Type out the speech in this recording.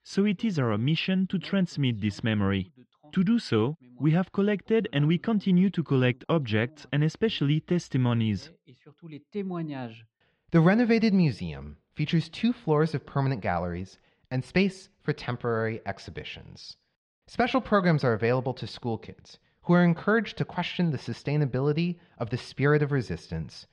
So it is our mission to transmit this memory. To do so, we have collected and we continue to collect objects and especially testimonies. The renovated museum features two floors of permanent galleries and space for temporary exhibitions. Special programs are available to school kids, who are encouraged to question the sustainability of the spirit of resistance,